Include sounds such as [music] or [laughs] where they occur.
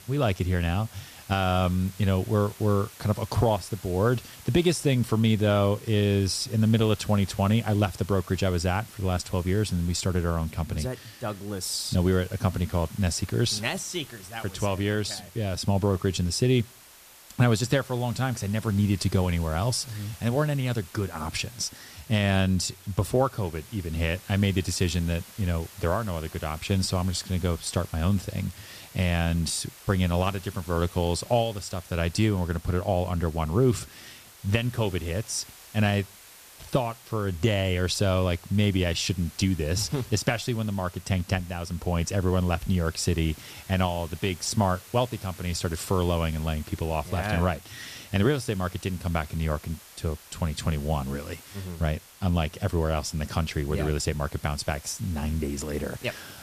we like it here now. Um, you know, we're, we're kind of across the board. The biggest thing for me though is in the middle of 2020, I left the brokerage I was at for the last 12 years, and we started our own company. Was that Douglas. No, we were at a company called Nest Seekers. Nest Seekers. That was for 12 said. years. Yeah, small brokerage in the city. And I was just there for a long time because I never needed to go anywhere else. Mm-hmm. And there weren't any other good options. And before COVID even hit, I made the decision that, you know, there are no other good options. So I'm just going to go start my own thing and bring in a lot of different verticals, all the stuff that I do. And we're going to put it all under one roof. Then COVID hits. And I, Thought for a day or so, like maybe I shouldn't do this, [laughs] especially when the market tanked 10,000 points. Everyone left New York City and all the big, smart, wealthy companies started furloughing and laying people off yeah. left and right. And the real estate market didn't come back in New York. And- 2021 really mm-hmm. right unlike everywhere else in the country where yeah. the real estate market bounced back nine days later yep.